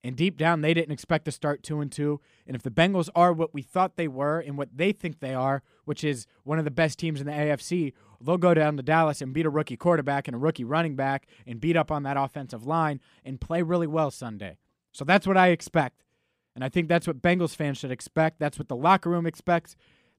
and deep down they didn't expect to start 2 and 2 and if the Bengals are what we thought they were and what they think they are which is one of the best teams in the AFC they'll go down to Dallas and beat a rookie quarterback and a rookie running back and beat up on that offensive line and play really well Sunday so that's what i expect and i think that's what Bengals fans should expect that's what the locker room expects